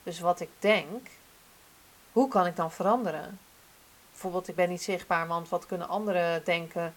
dus wat ik denk. Hoe kan ik dan veranderen? Bijvoorbeeld, ik ben niet zichtbaar, want wat kunnen anderen denken